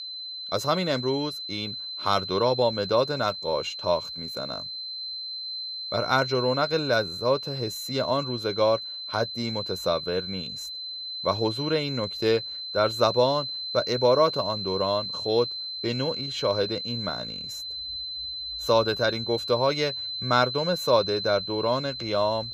از همین امروز این هر دورا با مداد نقاش تاخت میزنم. بر ارج و رونق لذات حسی آن روزگار حدی متصور نیست و حضور این نکته در زبان و عبارات آن دوران خود به نوعی شاهد این معنی است ساده ترین گفته های مردم ساده در دوران قیام